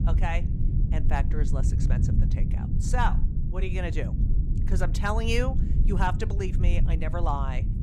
Okay. And Factor is less expensive than takeout. So, what are you going to do? Because I'm telling you, you have to believe me. I never lie.